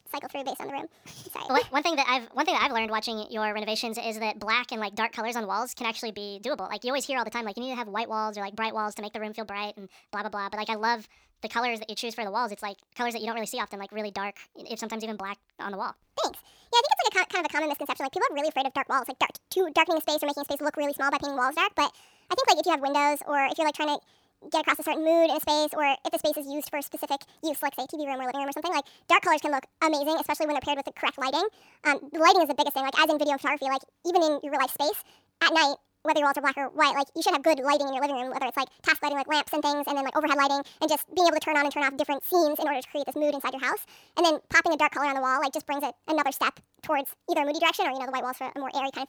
cycle through based on the room. I'm sorry, but what, one thing that I've one thing that I've learned watching your renovations is that black and like dark colors on walls can actually be doable. Like you always hear all the time, like you need to have white walls or like bright walls to make the room feel bright and blah blah blah. But like I love the colors that you choose for the walls. It's like. Colors that you don't really see often, like really dark, if sometimes even black, on the wall. Thanks. Yeah, I think it's like a com- kind of a common misconception. Like people are really afraid of dark walls, like dark, too darkening a space or making a space look really small by painting walls dark. But I think like if you have windows, or if you're like trying to get across a certain mood in a space, or if the space is used for a specific use, like say a TV room or a living room or something, like dark colors can look amazing, especially when they're paired with the correct lighting. The um, lighting is the biggest thing, like as in video and photography, like even in your real life space at night, whether your walls are black or white, like you should have good lighting in your living room, whether it's like task lighting, like lamps and things, and then like overhead lighting, and just being able to turn on and turn off different scenes in order to create this mood inside your house. And then popping a dark color on the wall, like just brings it another step towards either a moody direction or, you know, the white walls for a more airy kind of